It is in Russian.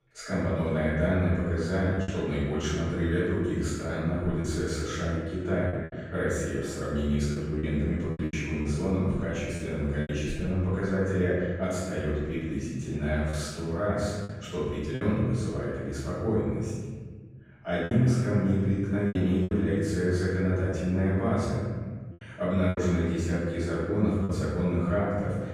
Скомпонованные данные показали, что в наибольшем отрыве от других стран находятся США и Китай. Россия в сравнении с конкурентами по ключевым зонам в качественном и количественном показателе отстает приблизительно в 100 раз, что определенно вызывает обеспокоенность. Одним из камней преткновения является законодательная база, Обнаружены десятки законов, подзаконных актов,